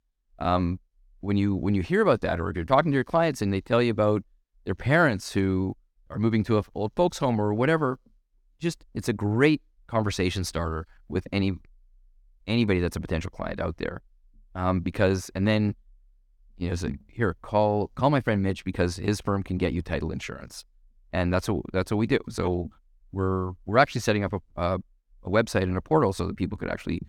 Um, when you when you hear about that, or if you're talking to your clients and they tell you about their parents who are moving to a old folks home or whatever, just it's a great conversation starter with any. Anybody that's a potential client out there, um, because and then, you know, so like, here, call call my friend Mitch because his firm can get you title insurance, and that's what that's what we do. So we're we're actually setting up a a, a website and a portal so that people could actually